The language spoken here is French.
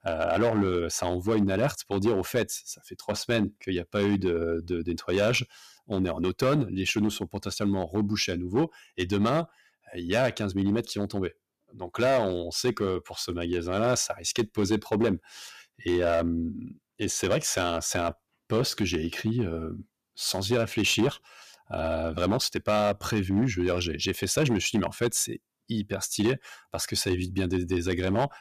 euh, alors le, ça envoie une alerte pour dire au fait, ça fait trois semaines qu'il n'y a pas eu de, de, de nettoyage, on est en automne, les chenaux sont potentiellement rebouchés à nouveau, et demain il y a 15 mm qui vont tomber. Donc là, on sait que pour ce magasin-là, ça risquait de poser problème. Et, euh, et c'est vrai que c'est un, c'est un post que j'ai écrit euh, sans y réfléchir. Euh, vraiment, ce n'était pas prévu. Je veux dire, j'ai, j'ai fait ça, je me suis dit, mais en fait, c'est hyper stylé parce que ça évite bien des désagréments